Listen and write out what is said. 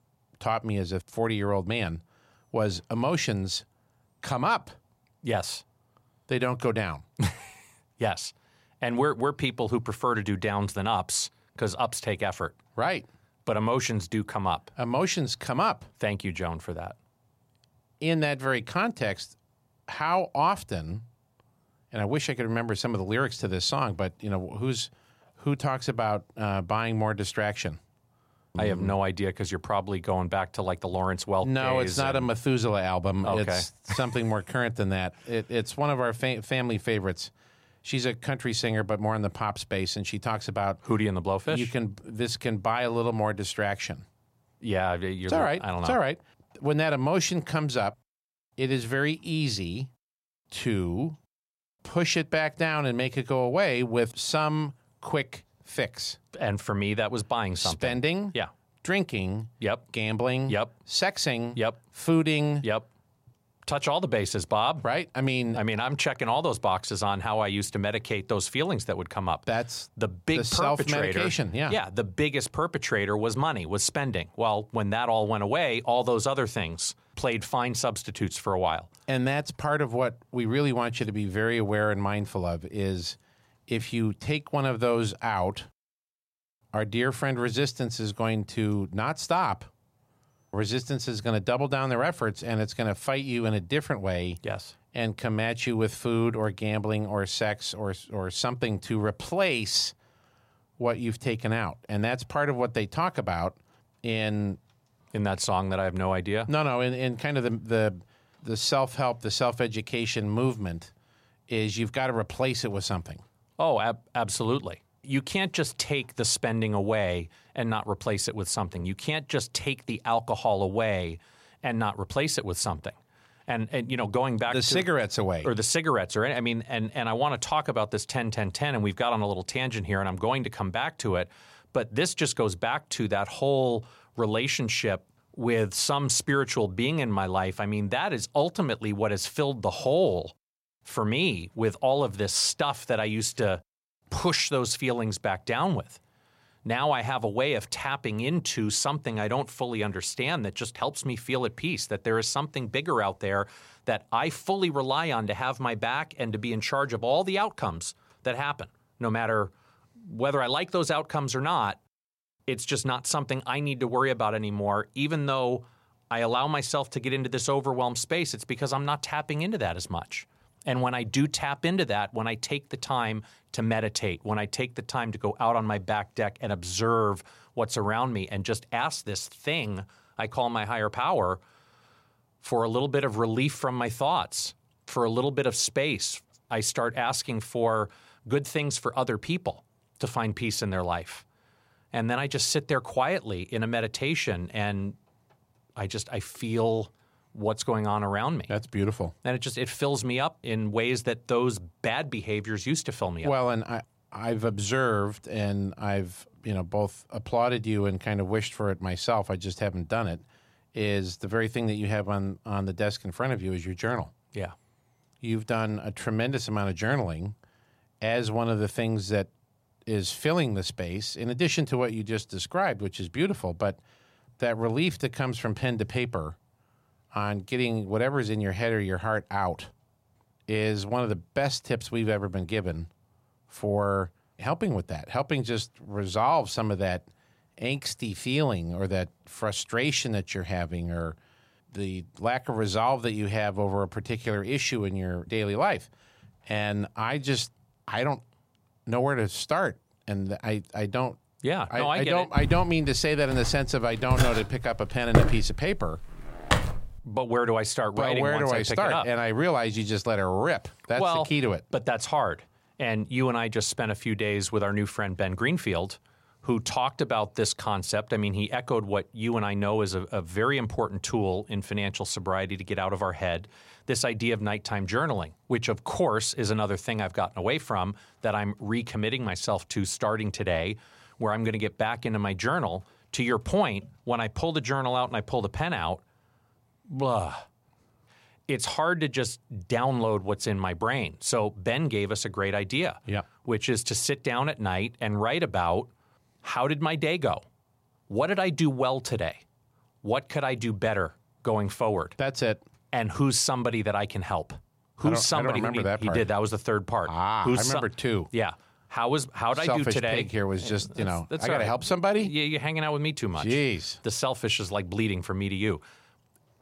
taught me as a 40 year old man was emotions come up. Yes. They don't go down. yes. And we're, we're people who prefer to do downs than ups because ups take effort. Right. But emotions do come up. Emotions come up. Thank you, Joan, for that. In that very context, how often? And I wish I could remember some of the lyrics to this song. But you know who's who talks about uh, buying more distraction. I mm-hmm. have no idea because you're probably going back to like the Lawrence Welk. No, days it's and... not a Methuselah album. Okay. it's something more current than that. It, it's one of our fa- family favorites. She's a country singer, but more in the pop space, and she talks about Hootie and the Blowfish. You can this can buy a little more distraction. Yeah, you're it's all right. I don't know. It's all right. When that emotion comes up, it is very easy to push it back down and make it go away with some quick fix. And for me, that was buying something, spending. Yeah. Drinking. Yep. Gambling. Yep. Sexing. Yep. Fooding. Yep touch all the bases bob right i mean i mean i'm checking all those boxes on how i used to medicate those feelings that would come up that's the big the perpetrator yeah yeah the biggest perpetrator was money was spending well when that all went away all those other things played fine substitutes for a while and that's part of what we really want you to be very aware and mindful of is if you take one of those out our dear friend resistance is going to not stop resistance is going to double down their efforts and it's going to fight you in a different way yes and come at you with food or gambling or sex or, or something to replace what you've taken out and that's part of what they talk about in in that song that I have no idea no no in, in kind of the, the the self-help the self-education movement is you've got to replace it with something oh ab- absolutely you can't just take the spending away and not replace it with something. You can't just take the alcohol away and not replace it with something. And, and you know going back the to the cigarettes away or the cigarettes or any, I mean and and I want to talk about this 10 10 10 and we've got on a little tangent here and I'm going to come back to it but this just goes back to that whole relationship with some spiritual being in my life. I mean that is ultimately what has filled the hole for me with all of this stuff that I used to Push those feelings back down with. Now I have a way of tapping into something I don't fully understand that just helps me feel at peace, that there is something bigger out there that I fully rely on to have my back and to be in charge of all the outcomes that happen. No matter whether I like those outcomes or not, it's just not something I need to worry about anymore. Even though I allow myself to get into this overwhelmed space, it's because I'm not tapping into that as much and when i do tap into that when i take the time to meditate when i take the time to go out on my back deck and observe what's around me and just ask this thing i call my higher power for a little bit of relief from my thoughts for a little bit of space i start asking for good things for other people to find peace in their life and then i just sit there quietly in a meditation and i just i feel What's going on around me? That's beautiful, and it just it fills me up in ways that those bad behaviors used to fill me up. Well, and I, I've observed, and I've you know both applauded you and kind of wished for it myself. I just haven't done it. Is the very thing that you have on on the desk in front of you is your journal? Yeah, you've done a tremendous amount of journaling as one of the things that is filling the space. In addition to what you just described, which is beautiful, but that relief that comes from pen to paper. On getting whatever's in your head or your heart out is one of the best tips we've ever been given for helping with that, helping just resolve some of that angsty feeling or that frustration that you're having, or the lack of resolve that you have over a particular issue in your daily life. And I just I don't know where to start, and I, I don't yeah no, I, I, get I don't it. I don't mean to say that in the sense of I don't know to pick up a pen and a piece of paper. But where do I start writing? But where once do I, I pick start? It up? And I realize you just let it rip. That's well, the key to it. But that's hard. And you and I just spent a few days with our new friend Ben Greenfield, who talked about this concept. I mean, he echoed what you and I know is a, a very important tool in financial sobriety to get out of our head. This idea of nighttime journaling, which of course is another thing I've gotten away from that I'm recommitting myself to starting today, where I'm gonna get back into my journal. To your point, when I pull the journal out and I pull the pen out. Blah. It's hard to just download what's in my brain. So Ben gave us a great idea, yeah. which is to sit down at night and write about how did my day go? What did I do well today? What could I do better going forward? That's it. And who's somebody that I can help? Who's I don't, somebody I don't remember who need, that part. he did that was the third part. Ah, who's I remember two. Yeah. How was did I do today? Selfish here was just, yeah, that's, you know, that's I got to right. help somebody? Yeah, you're hanging out with me too much. Jeez. The selfish is like bleeding for me to you.